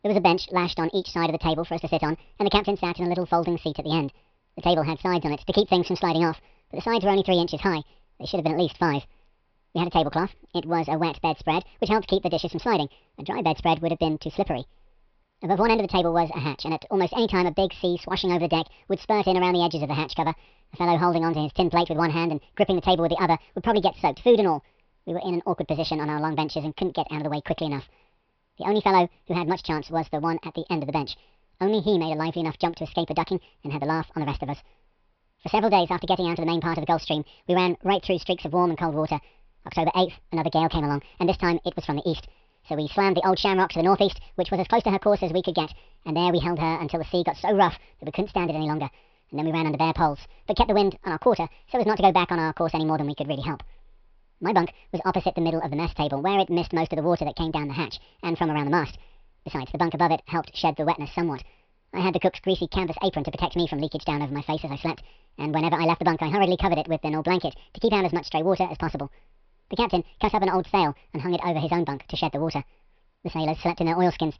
There was a bench lashed on each side of the table for us to sit on, and the captain sat in a little folding seat at the end. The table had sides on it to keep things from sliding off, but the sides were only three inches high. They should have been at least five. We had a tablecloth. It was a wet bedspread, which helped keep the dishes from sliding. A dry bedspread would have been too slippery. Above one end of the table was a hatch and at almost any time a big sea swashing over the deck would spurt in around the edges of the hatch cover a fellow holding on to his tin plate with one hand and gripping the table with the other would probably get soaked food and all we were in an awkward position on our long benches and couldn't get out of the way quickly enough the only fellow who had much chance was the one at the end of the bench only he made a lively enough jump to escape a ducking and had the laugh on the rest of us for several days after getting out of the main part of the Gulf Stream, we ran right through streaks of warm and cold water. October 8th, another gale came along, and this time it was from the east. So we slammed the old Shamrock to the northeast, which was as close to her course as we could get, and there we held her until the sea got so rough that we couldn't stand it any longer. And then we ran under bare poles, but kept the wind on our quarter, so as not to go back on our course any more than we could really help. My bunk was opposite the middle of the mess table, where it missed most of the water that came down the hatch and from around the mast. Besides, the bunk above it helped shed the wetness somewhat. I had the cook's greasy canvas apron to protect me from leakage down over my face as I slept, and whenever I left the bunk, I hurriedly covered it with an old blanket to keep out as much stray water as possible. The captain cut up an old sail and hung it over his own bunk to shed the water. The sailors slept in their oilskins.